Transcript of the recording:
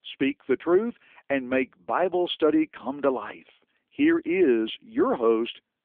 speak the truth, and make Bible study come to life. Here is your host,